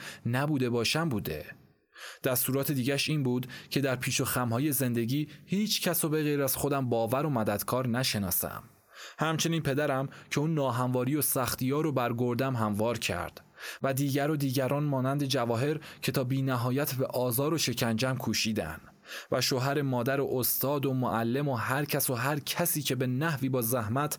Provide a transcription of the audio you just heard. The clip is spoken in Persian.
نبوده باشم بوده دستورات دیگش این بود که در پیچ و خمهای زندگی هیچ کسو به غیر از خودم باور و مددکار نشناسم همچنین پدرم که اون ناهمواری و سختی ها رو برگردم هموار کرد و دیگر و دیگران مانند جواهر که تا بی نهایت به آزار و شکنجم کوشیدن و شوهر مادر و استاد و معلم و هر کس و هر کسی که به نحوی با زحمت